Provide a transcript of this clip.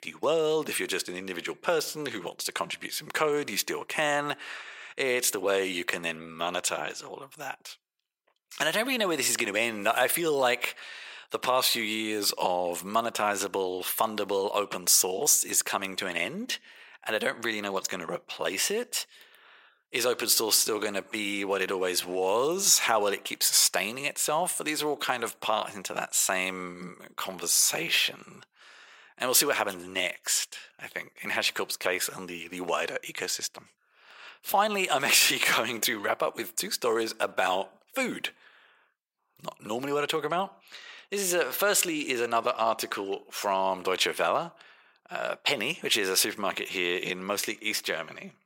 world. If you're just an individual person who wants to contribute some code, you still can. It's the way you can then monetize all of that. And I don't really know where this is going to end. I feel like the past few years of monetizable, fundable, open source is coming to an end. And I don't really know what's going to replace it. Is open source still going to be what it always was? How will it keep sustaining itself? These are all kind of part into that same conversation. And we'll see what happens next, I think, in HashiCorp's case and the, the wider ecosystem. Finally, I'm actually going to wrap up with two stories about food not normally what i talk about. this is, a, firstly, is another article from deutsche welle. Uh, penny, which is a supermarket here in mostly east germany,